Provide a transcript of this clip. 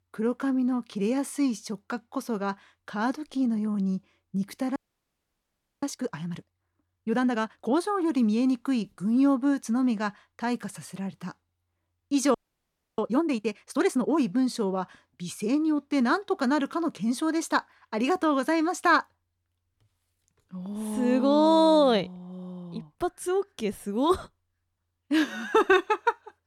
黒髪の切れやすい触覚こそがカードキーのように憎たらしく謝る余談だが工場より見えにくい軍用ブーツのみが退化させられた以上読んでいてストレスの多い文章は美声によってなんとかなるかの検証でしたありがとうございましたすごい一発オッケーすごい